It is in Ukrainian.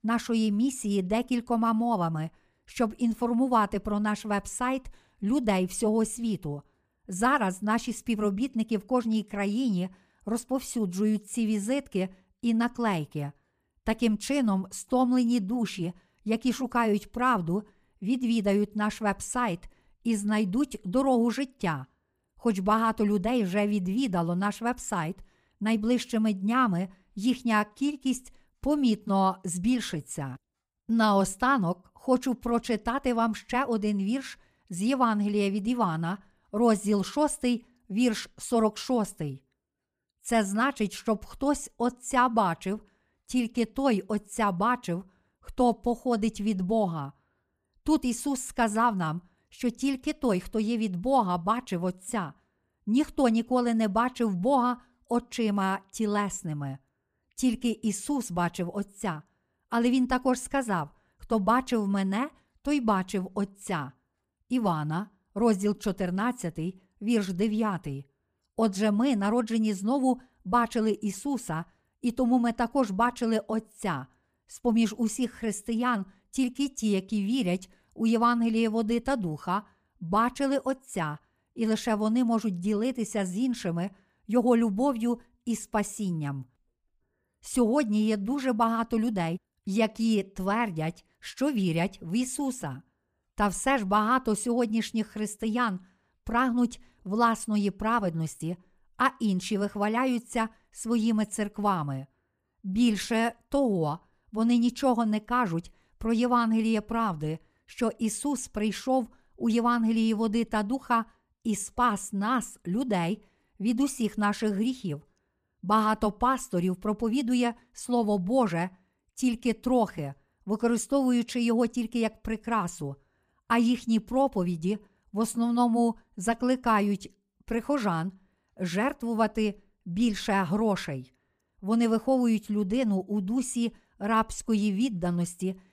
нашої місії декількома мовами, щоб інформувати про наш вебсайт людей всього світу. Зараз наші співробітники в кожній країні розповсюджують ці візитки і наклейки. Таким чином стомлені душі, які шукають правду, відвідають наш вебсайт і знайдуть дорогу життя. Хоч багато людей вже відвідало наш вебсайт, найближчими днями їхня кількість помітно збільшиться. Наостанок хочу прочитати вам ще один вірш з Євангелія від Івана. Розділ 6, вірш 46. Це значить, щоб хтось Отця бачив, тільки той Отця бачив, хто походить від Бога. Тут Ісус сказав нам, що тільки Той, хто є від Бога, бачив Отця. Ніхто ніколи не бачив Бога очима тілесними, тільки Ісус бачив Отця, але Він також сказав: Хто бачив мене, той бачив Отця. Івана. Розділ 14, вірш 9. Отже, ми, народжені знову, бачили Ісуса, і тому ми також бачили Отця, Споміж усіх християн, тільки ті, які вірять у Євангеліє Води та Духа, бачили Отця, і лише вони можуть ділитися з іншими його любов'ю і спасінням. Сьогодні є дуже багато людей, які твердять, що вірять в Ісуса. Та все ж багато сьогоднішніх християн прагнуть власної праведності, а інші вихваляються своїми церквами. Більше того, вони нічого не кажуть про Євангеліє правди, що Ісус прийшов у Євангелії води та духа і спас нас, людей, від усіх наших гріхів. Багато пасторів проповідує Слово Боже тільки трохи, використовуючи його тільки як прикрасу. А їхні проповіді в основному закликають прихожан жертвувати більше грошей. Вони виховують людину у дусі рабської відданості,